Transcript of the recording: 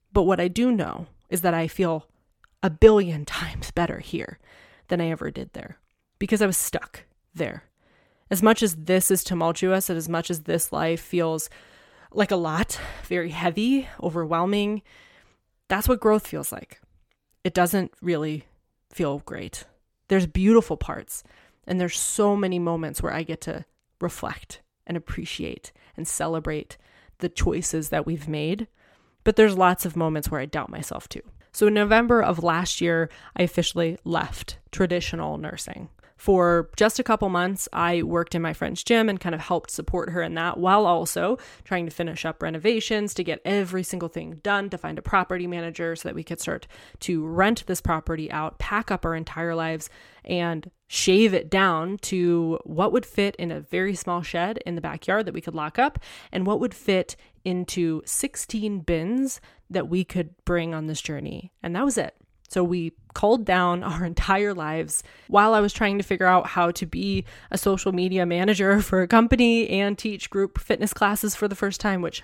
but what I do know is that I feel a billion times better here than I ever did there, because I was stuck there. As much as this is tumultuous, and as much as this life feels. Like a lot, very heavy, overwhelming. That's what growth feels like. It doesn't really feel great. There's beautiful parts, and there's so many moments where I get to reflect and appreciate and celebrate the choices that we've made. But there's lots of moments where I doubt myself too. So, in November of last year, I officially left traditional nursing. For just a couple months, I worked in my friend's gym and kind of helped support her in that while also trying to finish up renovations to get every single thing done, to find a property manager so that we could start to rent this property out, pack up our entire lives, and shave it down to what would fit in a very small shed in the backyard that we could lock up and what would fit into 16 bins that we could bring on this journey. And that was it. So, we culled down our entire lives while I was trying to figure out how to be a social media manager for a company and teach group fitness classes for the first time, which